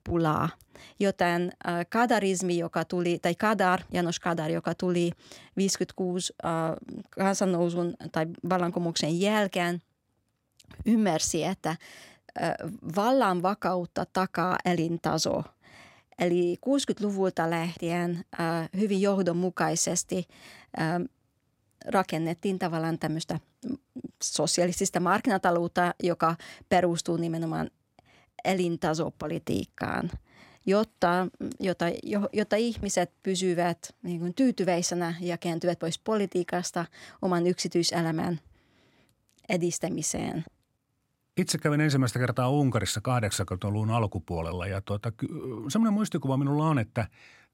Joten kadarismi, joka tuli, tai kadar, Janos Kadar, joka tuli 56 kansannousun tai vallankumouksen jälkeen, ymmärsi, että Vallan vakautta takaa elintaso. Eli 60-luvulta lähtien hyvin johdonmukaisesti rakennettiin tavallaan tämmöistä sosialistista markkinataloutta, joka perustuu nimenomaan elintasopolitiikkaan, jotta, jotta, jotta ihmiset pysyvät niin kuin tyytyväisenä ja kääntyvät pois politiikasta oman yksityiselämän edistämiseen. Itse kävin ensimmäistä kertaa Unkarissa 80-luvun alkupuolella ja tuota, semmoinen muistikuva minulla on, että